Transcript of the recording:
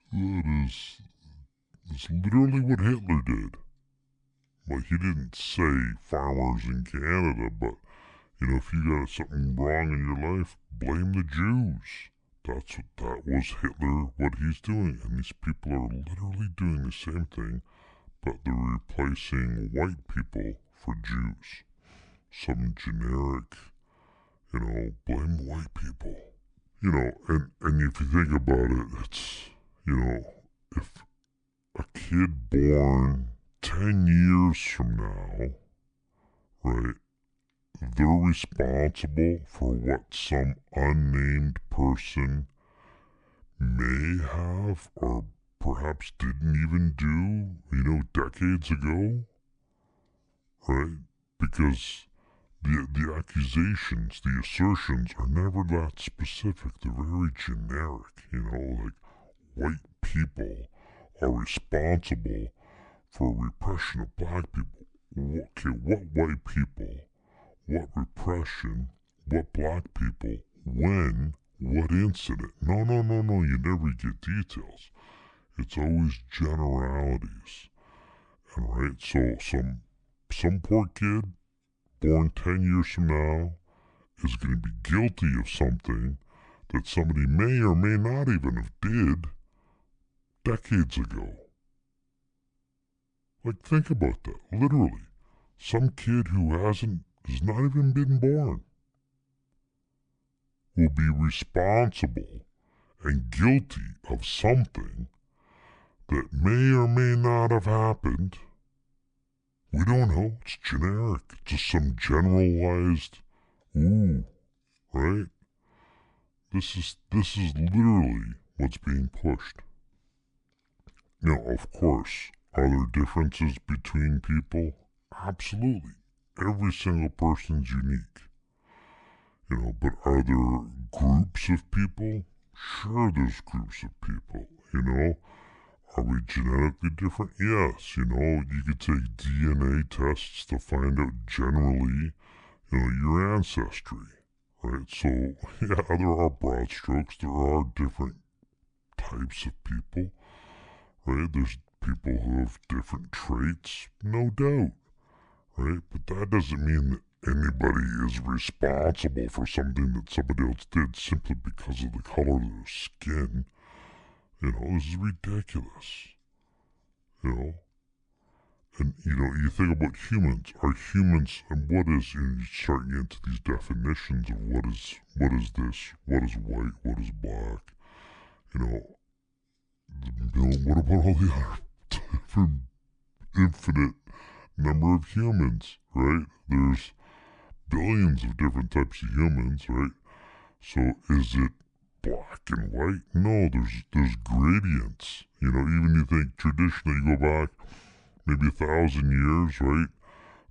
That is that's literally what Hitler did. Like he didn't say farmers in Canada, but you know, if you got something wrong in your life, blame the Jews that's what that was hitler what he's doing and these people are literally doing the same thing but they're replacing white people for jews some generic you know blame white people you know and and if you think about it it's you know if a kid born 10 years from now right they're responsible for what some unnamed person may have or perhaps didn't even do you know decades ago right because the the accusations, the assertions are never that specific. They're very generic. You know, like white people are responsible for repression of black people. Okay, what white people? What repression? What black people? When? What incident? No, no, no, no. You never get details. It's always generalities, and right. So some some poor kid born ten years from now is going to be guilty of something that somebody may or may not even have did decades ago. Like think about that. Literally. Some kid who hasn't has not even been born will be responsible and guilty of something that may or may not have happened. We don't know. It's generic. It's just some generalized ooh, right? This is this is literally what's being pushed. Now, of course, are there differences between people? Absolutely. Every single person's unique. You know, but are there groups of people? Sure, there's groups of people. You know. Are we genetically different? Yes. You know, you could take DNA tests to find out generally, you know, your ancestry, right? So yeah, there are broad strokes. There are different types of people, right? There's people who have different traits, no doubt. Right. But that doesn't mean that anybody is responsible for something that somebody else did simply because of the color of their skin, you know, this is ridiculous, you know, and you know, you think about humans are humans and what is, you know you start getting into these definitions of what is, what is this, what is white, what is black, you know? What about all the other different, infinite number of humans right there 's billions of different types of humans right so is it black and white no there's there's gradients you know even you think traditionally you go back maybe a thousand years right